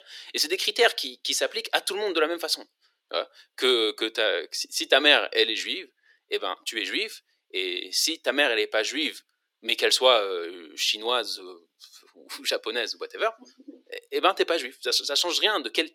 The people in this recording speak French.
Et c'est des critères qui, qui s'appliquent à tout le monde de la même façon. Voilà. Que, que que si ta mère, elle est juive, eh ben tu es juif. Et si ta mère, elle n'est pas juive, mais qu'elle soit euh, chinoise euh, ou japonaise ou whatever eh ben t'es pas juif, ça, ça change rien de quel